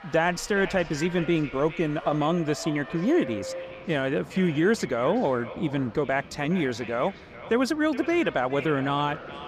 that stereotype is even being broken among the senior communities. You know, a few years ago, or even go back ten years ago, there was a real debate about whether or not